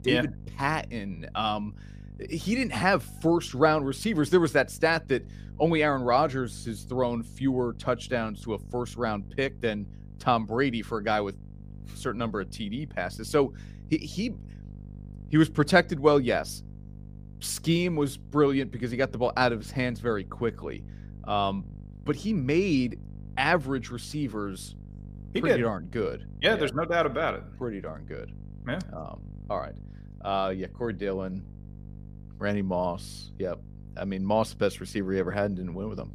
David yeah. Patton. Um, he didn't have first round receivers. There was that stat that only Aaron Rodgers has thrown fewer touchdowns to a first-round pick than Tom Brady for a guy with a certain number of TD passes. So he, he he was protected well, yes. Scheme was brilliant because he got the ball out of his hands very quickly. Um, but he made average receivers he pretty did. darn good. Yeah, yeah, there's no doubt about it. Pretty darn good. Yeah. Um, all right. Uh yeah, Corey Dillon, Randy Moss. Yep. I mean, Moss, the best receiver he ever had and didn't win with him.